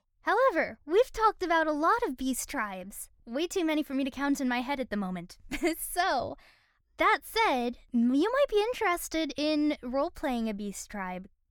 However, we've talked about a lot of beast tribes. Way too many for me to count in my head at the moment. so, that said, you might be interested in role playing a beast tribe